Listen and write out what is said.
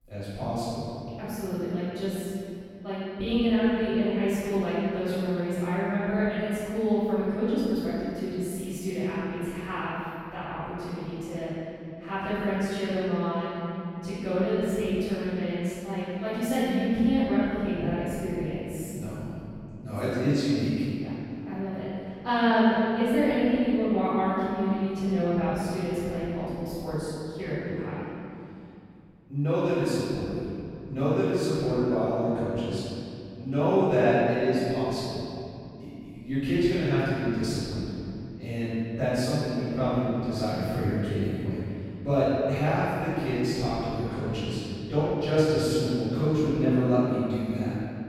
as possible. Absolutely, like just like being an athlete in high school, like those are memories I remember. And it's cool from a coach's perspective too to see student athletes have that opportunity to have their friends cheer them on, to go to the state tournament. Like like you said, you can't replicate that experience. No, no, it's it's unique. Yeah. I love it. Um, is there anything you would want our community to know about students playing multiple sports here at Lu High? Know that it's supported. Know that it's supported by all our coaches. Know that it is possible. Your kid's going to have to be disciplined, and that's something you probably desire for your kid anyway. But have the kids talk to their coaches. Don't just assume, well, coach would never let me do that.